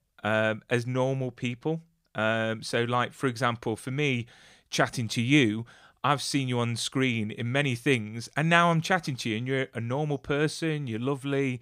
um, as normal people. Um, so like for example, for me chatting to you, I've seen you on screen in many things and now I'm chatting to you and you're a normal person, you're lovely.